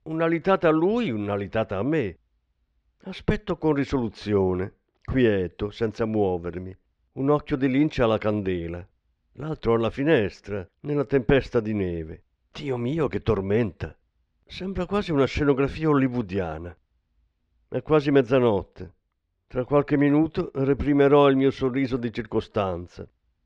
un'alitata a lui, un'alitata a me. Aspetto con risoluzione, quieto, senza muovermi. Un occhio di lince alla candela. L'altro alla finestra nella tempesta di neve. Dio mio, che tormenta. Sembra quasi una scenografia hollywoodiana. È quasi mezzanotte. Tra qualche minuto reprimerò il mio sorriso di circostanza,